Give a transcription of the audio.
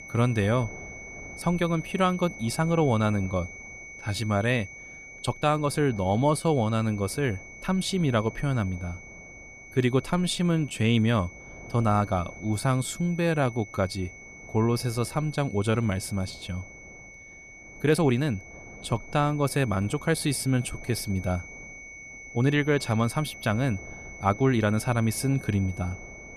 그런데요. 성경은 필요한 것 이상으로 원하는 것, 다시 말해 적당한 것을 넘어서 원하는 것을 탐심이라고 표현합니다. 그리고 탐심은 죄이며 더 나아가 우상 숭배라고까지 골로새서 3장 5절은 말씀하시죠. 그래서 우리는 적당한 것에 만족할 수 있으면 좋겠습니다. 오늘 읽을 잠언 30장은 아굴이라는 사람이 쓴 글입니다